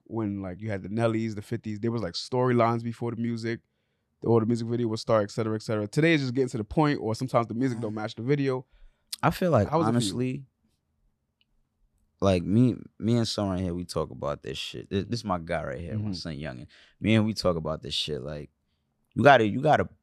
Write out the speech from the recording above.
when like you had the Nelly's, the 50s, there was like storylines before the music, the the music video would start, et cetera, et cetera. Today is just getting to the point, or sometimes the music don't match the video. I feel like was honestly, like me, me and son right here, we talk about this shit. This, this is my guy right here, mm-hmm. my son Youngin. Me and we talk about this shit like. You gotta you gotta